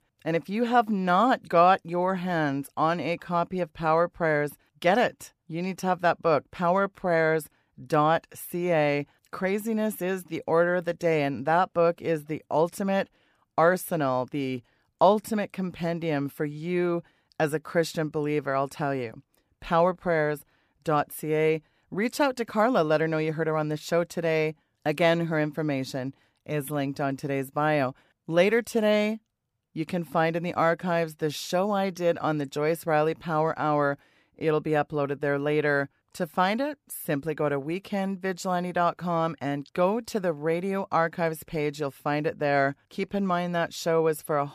and if you have not got your hands on a copy of power prayers, get it. you need to have that book. power prayers craziness is the order of the day, and that book is the ultimate arsenal, the ultimate compendium for you as a christian believer, i'll tell you. power prayers. Dot ca. Reach out to Carla, let her know you heard her on the show today. Again, her information is linked on today's bio. Later today, you can find in the archives the show I did on the Joyce Riley Power Hour. It'll be uploaded there later. To find it, simply go to weekendvigilante.com and go to the radio archives page. You'll find it there. Keep in mind that show was for a